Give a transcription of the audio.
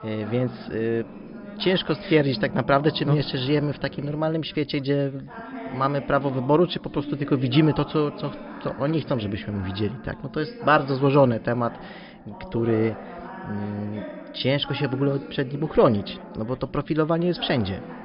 więc yy, Ciężko stwierdzić tak naprawdę, czy my no. jeszcze żyjemy w takim normalnym świecie, gdzie mamy prawo wyboru, czy po prostu tylko widzimy to, co, co, co oni chcą, żebyśmy my widzieli. Tak? no To jest bardzo złożony temat, który mm, ciężko się w ogóle przed nim uchronić, no bo to profilowanie jest wszędzie,